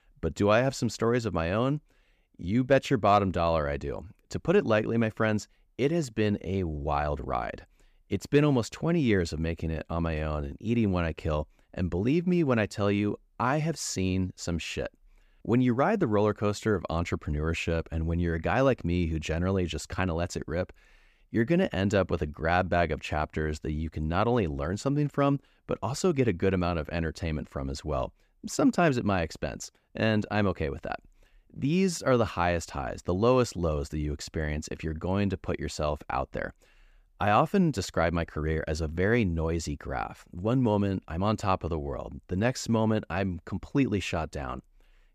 But do I have some stories of my own? You bet your bottom dollar I do. To put it lightly, my friends, it has been a wild ride. It's been almost 20 years of making it on my own and eating when I kill. And believe me when I tell you, I have seen some shit. When you ride the roller coaster of entrepreneurship, and when you're a guy like me who generally just kind of lets it rip, you're gonna end up with a grab bag of chapters that you can not only learn something from, but also get a good amount of entertainment from as well, sometimes at my expense, and I'm okay with that. These are the highest highs, the lowest lows that you experience if you're going to put yourself out there. I often describe my career as a very noisy graph. One moment, I'm on top of the world. The next moment, I'm completely shot down.